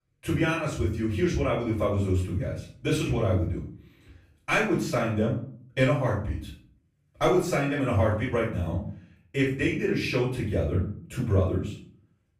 To be honest with you, here's what I would do if I was those two guys. This is what I would do. I would sign them in a heartbeat. I would sign them in a heartbeat right now. If they did a show together, two brothers,